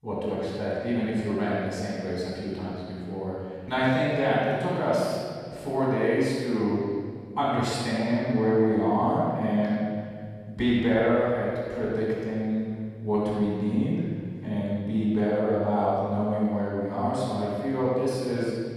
what to expect, even if you ran the same race a few times before. And I think that it took us. 4 days to understand where we are and be better at predicting what we need and be better about knowing where we are so I feel this is